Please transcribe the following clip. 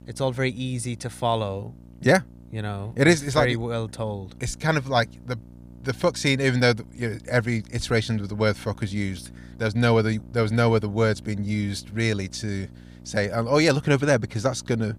it's all very easy to follow yeah you know it is it's very like, well told it's kind of like the the fuck scene even though the, you know, every iteration of the word is used there's no other there was no other words being used really to say oh yeah looking over there because that's gonna